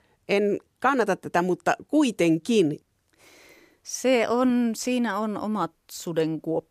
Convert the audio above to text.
En kannata tätä, mutta kuitenkin. se on, Siinä on omat